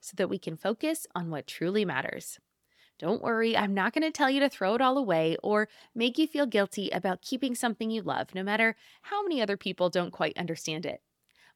so that we can focus on what truly matters. Don't worry, I'm not going to tell you to throw it all away or make you feel guilty about keeping something you love, no matter how many other people don't quite understand it.